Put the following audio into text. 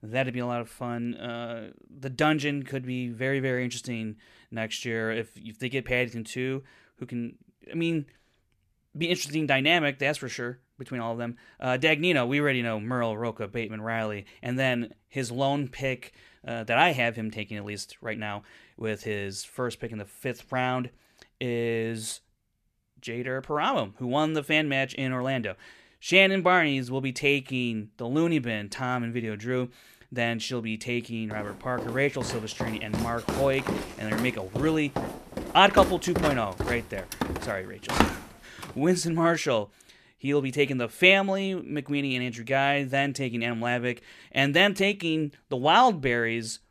That'd be a lot of fun. Uh, the Dungeon could be very, very interesting next year. If, if they get Paddington 2, who can, I mean, be interesting dynamic, that's for sure, between all of them. Uh, Dagnino, we already know Merle, Roca, Bateman, Riley. And then his lone pick uh, that I have him taking, at least right now, with his first pick in the fifth round is. Jader Paramo, who won the fan match in Orlando, Shannon Barnes will be taking the Looney Bin, Tom and Video Drew, then she'll be taking Robert Parker, Rachel Silvestrini, and Mark Hoye, and they're gonna make a really odd couple 2.0 right there. Sorry, Rachel. Winston Marshall, he'll be taking the family McWeeny and Andrew Guy, then taking Adam Labick, and then taking the Wildberries,